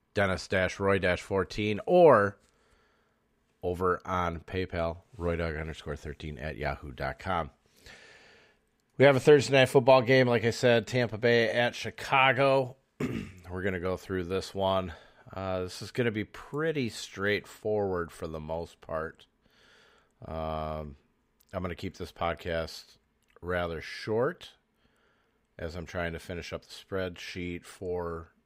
dennis-roy-14 or over on paypal roydog-13 at yahoo.com we have a thursday night football game like i said tampa bay at chicago we're gonna go through this one uh, this is going to be pretty straightforward for the most part. Um, I'm going to keep this podcast rather short as I'm trying to finish up the spreadsheet for